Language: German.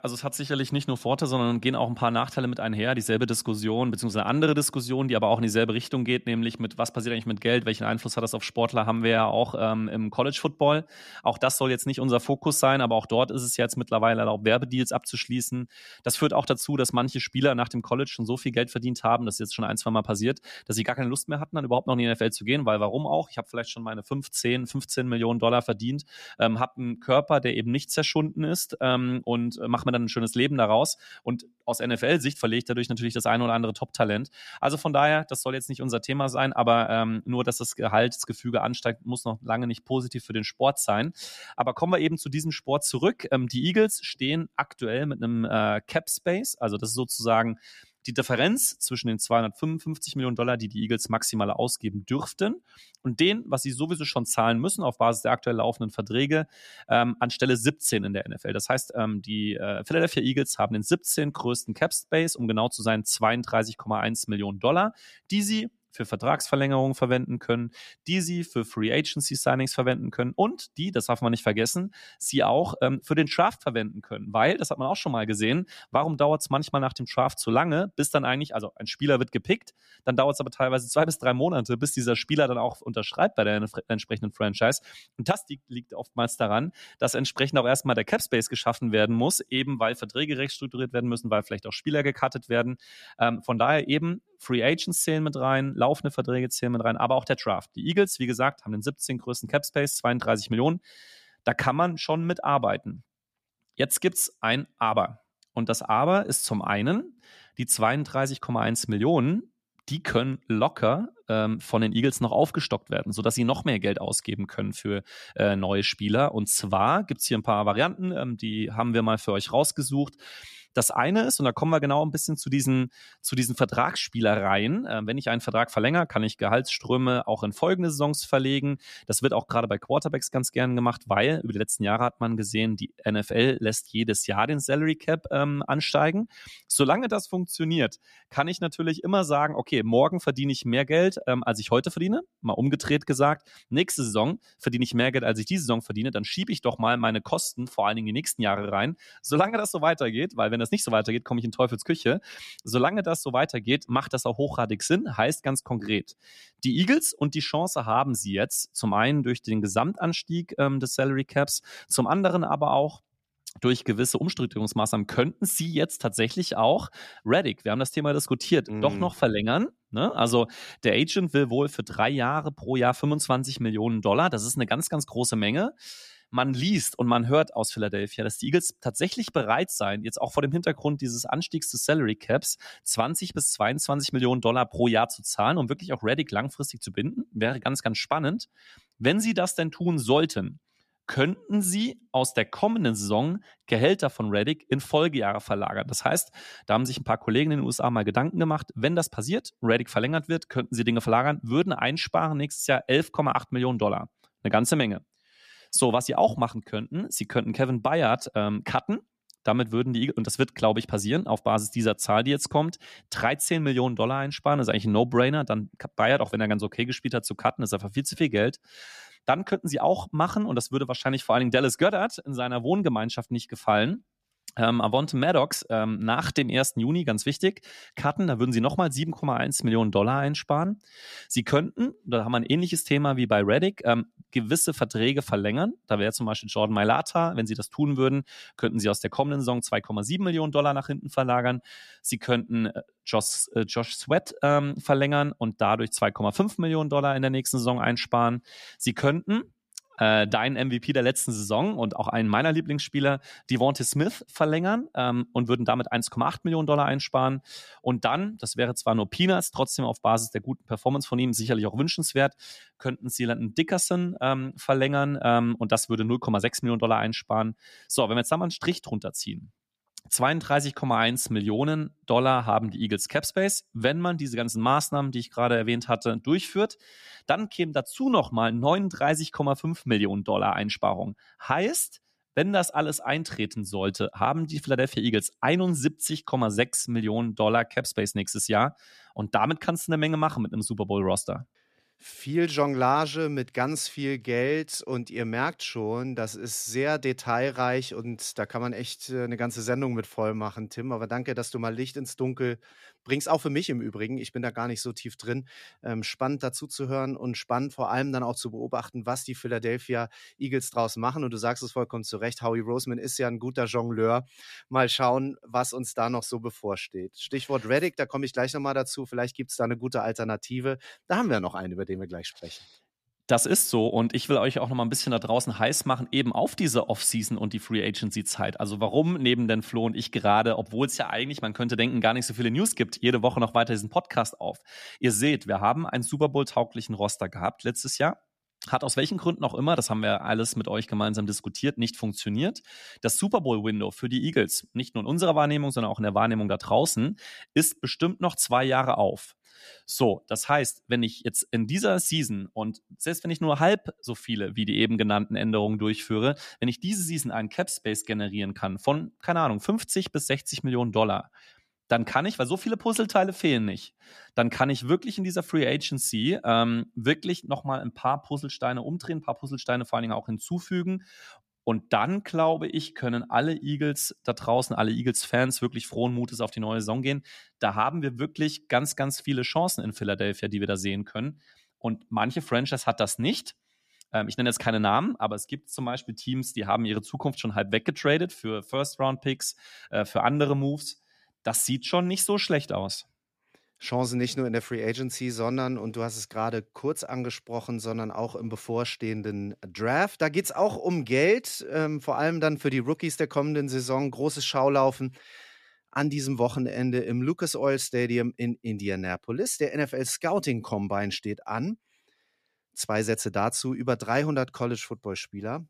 also es hat sicherlich nicht nur Vorteile, sondern gehen auch ein paar Nachteile mit einher. Dieselbe Diskussion beziehungsweise eine andere Diskussion, die aber auch in dieselbe Richtung geht, nämlich mit, was passiert eigentlich mit Geld, welchen Einfluss hat das auf Sportler, haben wir ja auch ähm, im College-Football. Auch das soll jetzt nicht unser Fokus sein, aber auch dort ist es jetzt mittlerweile erlaubt, Werbedeals abzuschließen. Das führt auch dazu, dass manche Spieler nach dem College schon so viel Geld verdient haben, das ist jetzt schon ein, zweimal passiert, dass sie gar keine Lust mehr hatten, dann überhaupt noch in die NFL zu gehen, weil warum auch? Ich habe vielleicht schon meine 15, 15 Millionen Dollar verdient, ähm, habe einen Körper, der eben nicht zerschunden ist ähm, und macht man dann ein schönes leben daraus und aus nfl sicht verlegt dadurch natürlich das eine oder andere top talent. also von daher das soll jetzt nicht unser thema sein aber ähm, nur dass das gehaltsgefüge ansteigt muss noch lange nicht positiv für den sport sein. aber kommen wir eben zu diesem sport zurück. Ähm, die eagles stehen aktuell mit einem äh, cap space also das ist sozusagen die Differenz zwischen den 255 Millionen Dollar, die die Eagles maximal ausgeben dürften und den, was sie sowieso schon zahlen müssen auf Basis der aktuell laufenden Verträge, ähm, anstelle 17 in der NFL. Das heißt, ähm, die äh, Philadelphia Eagles haben den 17. größten Cap Space, um genau zu sein, 32,1 Millionen Dollar, die sie für Vertragsverlängerungen verwenden können, die sie für Free-Agency-Signings verwenden können und die, das darf man nicht vergessen, sie auch ähm, für den Draft verwenden können. Weil, das hat man auch schon mal gesehen, warum dauert es manchmal nach dem Draft zu lange, bis dann eigentlich, also ein Spieler wird gepickt, dann dauert es aber teilweise zwei bis drei Monate, bis dieser Spieler dann auch unterschreibt bei der, der entsprechenden Franchise. Und das liegt oftmals daran, dass entsprechend auch erstmal der Capspace geschaffen werden muss, eben weil Verträge strukturiert werden müssen, weil vielleicht auch Spieler gecuttet werden. Ähm, von daher eben, Free Agents zählen mit rein, laufende Verträge zählen mit rein, aber auch der Draft. Die Eagles, wie gesagt, haben den 17 größten Cap Space, 32 Millionen. Da kann man schon mit arbeiten. Jetzt gibt es ein Aber. Und das Aber ist zum einen, die 32,1 Millionen, die können locker ähm, von den Eagles noch aufgestockt werden, sodass sie noch mehr Geld ausgeben können für äh, neue Spieler. Und zwar gibt es hier ein paar Varianten, ähm, die haben wir mal für euch rausgesucht. Das eine ist, und da kommen wir genau ein bisschen zu diesen zu diesen Vertragsspielereien. Äh, wenn ich einen Vertrag verlängere, kann ich Gehaltsströme auch in folgende Saisons verlegen. Das wird auch gerade bei Quarterbacks ganz gern gemacht, weil über die letzten Jahre hat man gesehen, die NFL lässt jedes Jahr den Salary Cap ähm, ansteigen. Solange das funktioniert, kann ich natürlich immer sagen: Okay, morgen verdiene ich mehr Geld ähm, als ich heute verdiene. Mal umgedreht gesagt: Nächste Saison verdiene ich mehr Geld als ich diese Saison verdiene, dann schiebe ich doch mal meine Kosten vor allen Dingen die nächsten Jahre rein. Solange das so weitergeht, weil wenn das dass nicht so weitergeht, komme ich in Teufelsküche. Solange das so weitergeht, macht das auch hochradig Sinn. Heißt ganz konkret. Die Eagles und die Chance haben sie jetzt, zum einen durch den Gesamtanstieg ähm, des Salary Caps, zum anderen aber auch durch gewisse Umstrukturierungsmaßnahmen könnten sie jetzt tatsächlich auch Radic, wir haben das Thema diskutiert, mm. doch noch verlängern. Ne? Also der Agent will wohl für drei Jahre pro Jahr 25 Millionen Dollar. Das ist eine ganz, ganz große Menge. Man liest und man hört aus Philadelphia, dass die Eagles tatsächlich bereit seien, jetzt auch vor dem Hintergrund dieses Anstiegs des Salary Caps 20 bis 22 Millionen Dollar pro Jahr zu zahlen, um wirklich auch Reddick langfristig zu binden. Wäre ganz, ganz spannend. Wenn sie das denn tun sollten, könnten sie aus der kommenden Saison Gehälter von Reddick in Folgejahre verlagern? Das heißt, da haben sich ein paar Kollegen in den USA mal Gedanken gemacht, wenn das passiert, Reddick verlängert wird, könnten sie Dinge verlagern, würden einsparen nächstes Jahr 11,8 Millionen Dollar. Eine ganze Menge. So, was sie auch machen könnten, sie könnten Kevin Bayard ähm, cutten. Damit würden die, und das wird, glaube ich, passieren, auf Basis dieser Zahl, die jetzt kommt, 13 Millionen Dollar einsparen. Das ist eigentlich ein No-Brainer. Dann Bayard, auch wenn er ganz okay gespielt hat, zu cutten, das ist einfach viel zu viel Geld. Dann könnten sie auch machen, und das würde wahrscheinlich vor allen Dallas Goddard in seiner Wohngemeinschaft nicht gefallen. Um, Avant Maddox um, nach dem 1. Juni, ganz wichtig, Karten, da würden sie nochmal 7,1 Millionen Dollar einsparen. Sie könnten, da haben wir ein ähnliches Thema wie bei Reddick, um, gewisse Verträge verlängern. Da wäre zum Beispiel Jordan Mailata, wenn sie das tun würden, könnten sie aus der kommenden Saison 2,7 Millionen Dollar nach hinten verlagern. Sie könnten Josh, äh, Josh Sweat ähm, verlängern und dadurch 2,5 Millionen Dollar in der nächsten Saison einsparen. Sie könnten dein MVP der letzten Saison und auch einen meiner Lieblingsspieler, Devontae Smith verlängern ähm, und würden damit 1,8 Millionen Dollar einsparen und dann, das wäre zwar nur Peanuts, trotzdem auf Basis der guten Performance von ihm, sicherlich auch wünschenswert, könnten sie dann Dickerson ähm, verlängern ähm, und das würde 0,6 Millionen Dollar einsparen. So, wenn wir jetzt da mal einen Strich drunter ziehen. 32,1 Millionen Dollar haben die Eagles Cap Space. Wenn man diese ganzen Maßnahmen, die ich gerade erwähnt hatte, durchführt, dann kämen dazu nochmal 39,5 Millionen Dollar Einsparungen. Heißt, wenn das alles eintreten sollte, haben die Philadelphia Eagles 71,6 Millionen Dollar Cap Space nächstes Jahr. Und damit kannst du eine Menge machen mit einem Super Bowl Roster. Viel Jonglage mit ganz viel Geld und ihr merkt schon, das ist sehr detailreich und da kann man echt eine ganze Sendung mit voll machen, Tim. Aber danke, dass du mal Licht ins Dunkel. Brings auch für mich im Übrigen, ich bin da gar nicht so tief drin, ähm, spannend dazu zu hören und spannend vor allem dann auch zu beobachten, was die Philadelphia Eagles draus machen. Und du sagst es vollkommen zu Recht, Howie Roseman ist ja ein guter Jongleur. Mal schauen, was uns da noch so bevorsteht. Stichwort Reddick, da komme ich gleich nochmal dazu. Vielleicht gibt es da eine gute Alternative. Da haben wir noch einen, über den wir gleich sprechen. Das ist so und ich will euch auch noch mal ein bisschen da draußen heiß machen eben auf diese Offseason und die Free Agency Zeit. Also warum neben den Flo und ich gerade, obwohl es ja eigentlich man könnte denken gar nicht so viele News gibt, jede Woche noch weiter diesen Podcast auf. Ihr seht, wir haben einen Super Bowl tauglichen Roster gehabt letztes Jahr hat aus welchen Gründen auch immer, das haben wir alles mit euch gemeinsam diskutiert, nicht funktioniert. Das Super Bowl Window für die Eagles, nicht nur in unserer Wahrnehmung, sondern auch in der Wahrnehmung da draußen, ist bestimmt noch zwei Jahre auf. So, das heißt, wenn ich jetzt in dieser Season, und selbst wenn ich nur halb so viele wie die eben genannten Änderungen durchführe, wenn ich diese Season einen Cap Space generieren kann von, keine Ahnung, 50 bis 60 Millionen Dollar, dann kann ich, weil so viele Puzzleteile fehlen nicht, dann kann ich wirklich in dieser Free Agency ähm, wirklich nochmal ein paar Puzzlesteine umdrehen, ein paar Puzzlesteine vor allen Dingen auch hinzufügen. Und dann glaube ich, können alle Eagles da draußen, alle Eagles-Fans wirklich frohen Mutes auf die neue Saison gehen. Da haben wir wirklich ganz, ganz viele Chancen in Philadelphia, die wir da sehen können. Und manche Franchise hat das nicht. Ähm, ich nenne jetzt keine Namen, aber es gibt zum Beispiel Teams, die haben ihre Zukunft schon halb weggetradet für First Round Picks, äh, für andere Moves. Das sieht schon nicht so schlecht aus. Chancen nicht nur in der Free Agency, sondern, und du hast es gerade kurz angesprochen, sondern auch im bevorstehenden Draft. Da geht es auch um Geld, ähm, vor allem dann für die Rookies der kommenden Saison. Großes Schaulaufen an diesem Wochenende im Lucas Oil Stadium in Indianapolis. Der NFL Scouting Combine steht an. Zwei Sätze dazu: über 300 College-Football-Spieler